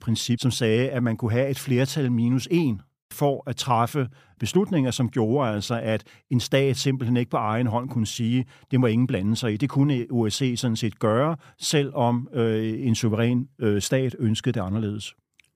princip, som sagde, at man kunne have et flertal minus en for at træffe beslutninger, som gjorde altså, at en stat simpelthen ikke på egen hånd kunne sige, det må ingen blande sig i. Det kunne USA sådan set gøre, selvom øh, en suveræn øh, stat ønskede det anderledes.